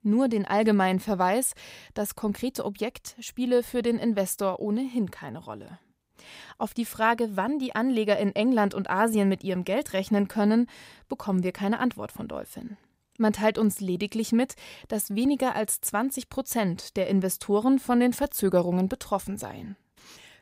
nur den allgemeinen Verweis, das konkrete Objekt spiele für den Investor ohnehin keine Rolle. Auf die Frage, wann die Anleger in England und Asien mit ihrem Geld rechnen können, bekommen wir keine Antwort von Dolphin. Man teilt uns lediglich mit, dass weniger als 20 Prozent der Investoren von den Verzögerungen betroffen seien.